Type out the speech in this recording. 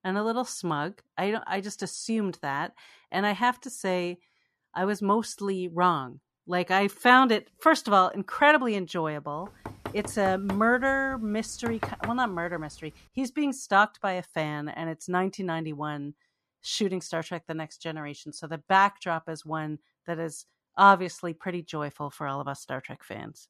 and a little smug. I don't, I just assumed that, and I have to say I was mostly wrong. Like I found it first of all incredibly enjoyable. It's a murder mystery, well not murder mystery. He's being stalked by a fan and it's 1991 shooting Star Trek the Next Generation. So the backdrop is one that is Obviously, pretty joyful for all of us Star Trek fans.